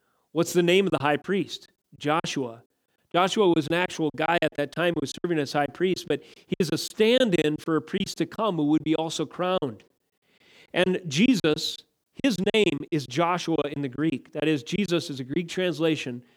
what's the name of the high priest joshua joshua was an actual guy at that time who was serving as high priest but he is a stand-in for a priest to come who would be also crowned and jesus his name is joshua in the greek that is jesus is a greek translation